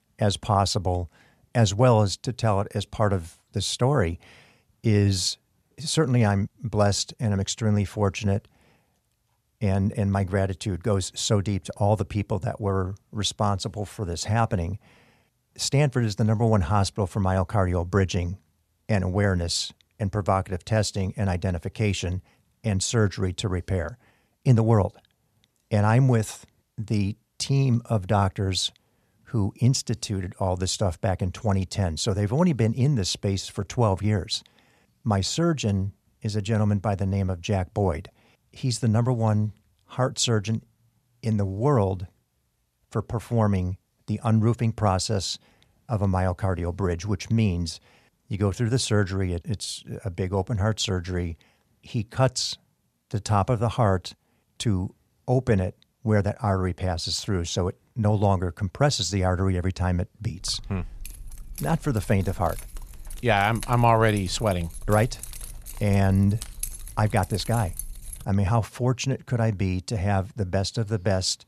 as possible, as well as to tell it as part of the story, is certainly I'm blessed and I'm extremely fortunate and, and my gratitude goes so deep to all the people that were responsible for this happening. Stanford is the number one hospital for myocardial bridging and awareness and provocative testing and identification and surgery to repair in the world. And I'm with the team of doctors who instituted all this stuff back in 2010. So they've only been in this space for 12 years. My surgeon is a gentleman by the name of Jack Boyd. He's the number one heart surgeon in the world for performing the unroofing process of a myocardial bridge, which means you go through the surgery, it's a big open heart surgery. He cuts the top of the heart to Open it where that artery passes through, so it no longer compresses the artery every time it beats. Hmm. Not for the faint of heart.: Yeah, I'm, I'm already sweating, right? And I've got this guy. I mean, how fortunate could I be to have the best of the best